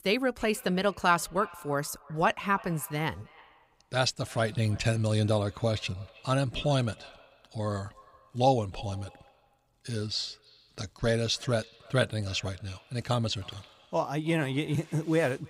they replace the middle class workforce, what happens then? That's the frightening $10 million question. Unemployment or low employment is the greatest threat threatening us right now. Any comments or anything? Well, Well, you know, you, you, we had a